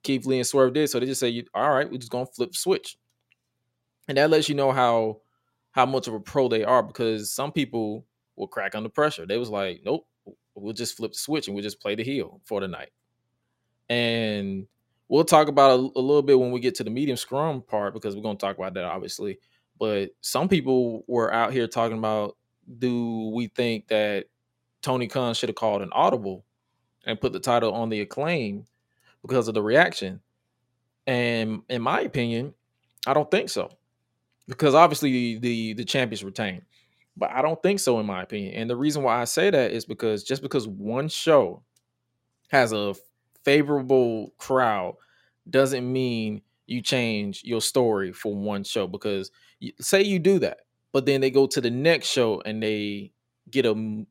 Keith Lee and Swerve did. So they just say, "All right, we we're just gonna flip switch," and that lets you know how how much of a pro they are because some people will crack under pressure. They was like, "Nope, we'll just flip the switch and we will just play the heel for the night," and. We'll talk about it a little bit when we get to the medium scrum part because we're gonna talk about that obviously. But some people were out here talking about: Do we think that Tony Khan should have called an audible and put the title on the acclaim because of the reaction? And in my opinion, I don't think so because obviously the the champions retain. But I don't think so in my opinion. And the reason why I say that is because just because one show has a favorable crowd doesn't mean you change your story for one show because you, say you do that but then they go to the next show and they get a,